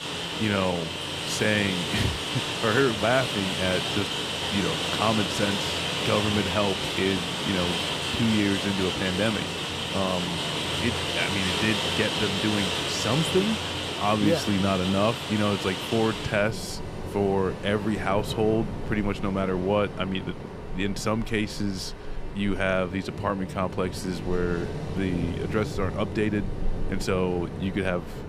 you know, saying or her laughing at just, you know, common sense government help in, you know, two years into a pandemic, um, it, I mean, it did get them doing something, obviously yeah. not enough. You know, it's like four tests for every household, pretty much no matter what. I mean, in some cases, you have these apartment complexes where the addresses aren't updated and so you could have